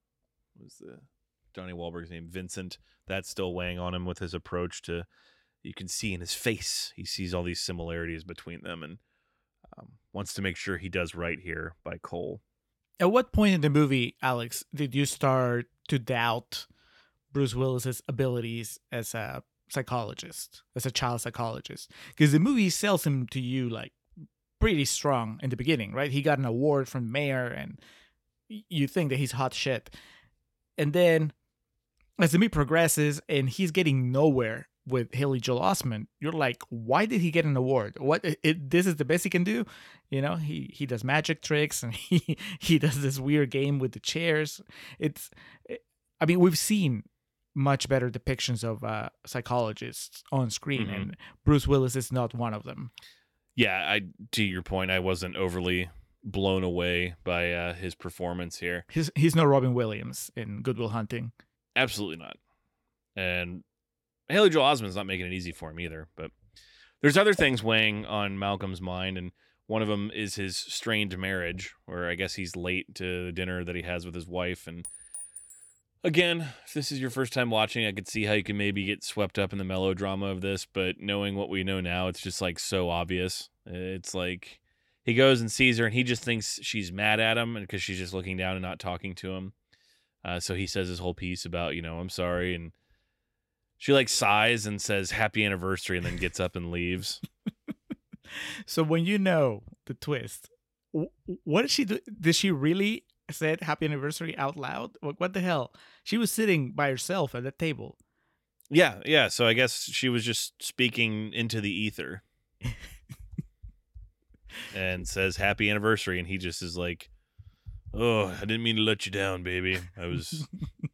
was the Johnny Wahlberg's name Vincent that's still weighing on him with his approach to you can see in his face he sees all these similarities between them and um, wants to make sure he does right here by Cole at what point in the movie alex did you start to doubt bruce willis's abilities as a psychologist as a child psychologist because the movie sells him to you like pretty strong in the beginning right he got an award from the mayor and you think that he's hot shit and then as the movie progresses and he's getting nowhere with Haley Joel Osment, you're like, why did he get an award? What it, this is the best he can do? You know, he he does magic tricks and he he does this weird game with the chairs. It's, I mean, we've seen much better depictions of uh, psychologists on screen, mm-hmm. and Bruce Willis is not one of them. Yeah, I to your point, I wasn't overly blown away by uh, his performance here. He's he's no Robin Williams in Goodwill Hunting. Absolutely not, and. Haley Joel Osmond's not making it easy for him either, but there's other things weighing on Malcolm's mind. And one of them is his strained marriage, where I guess he's late to the dinner that he has with his wife. And again, if this is your first time watching, I could see how you can maybe get swept up in the melodrama of this. But knowing what we know now, it's just like so obvious. It's like he goes and sees her and he just thinks she's mad at him because she's just looking down and not talking to him. Uh, so he says his whole piece about, you know, I'm sorry. And, She like sighs and says "Happy anniversary" and then gets up and leaves. So when you know the twist, what did she do? Did she really say "Happy anniversary" out loud? What the hell? She was sitting by herself at the table. Yeah, yeah. So I guess she was just speaking into the ether and says "Happy anniversary" and he just is like, "Oh, I didn't mean to let you down, baby. I was."